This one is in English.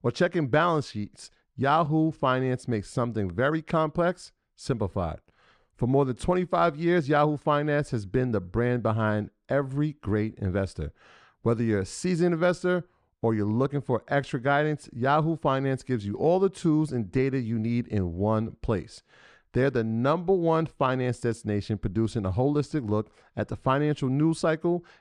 or checking balance sheets, Yahoo Finance makes something very complex, simplified. For more than 25 years, Yahoo Finance has been the brand behind every great investor. Whether you're a seasoned investor or you're looking for extra guidance, Yahoo Finance gives you all the tools and data you need in one place. They're the number one finance destination producing a holistic look at the financial news cycle,